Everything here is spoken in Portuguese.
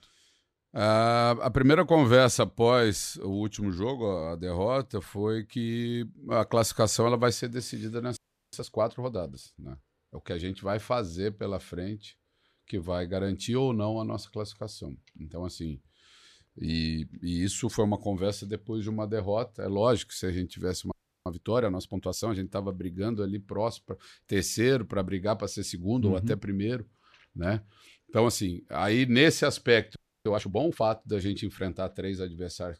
ah, a primeira conversa após o último jogo a derrota foi que a classificação ela vai ser decidida nessas quatro rodadas né é o que a gente vai fazer pela frente que vai garantir ou não a nossa classificação. Então, assim, e, e isso foi uma conversa depois de uma derrota. É lógico que se a gente tivesse uma vitória, a nossa pontuação, a gente tava brigando ali próximo, terceiro para brigar para ser segundo uhum. ou até primeiro. né? Então, assim, aí nesse aspecto eu acho bom o fato da gente enfrentar três adversários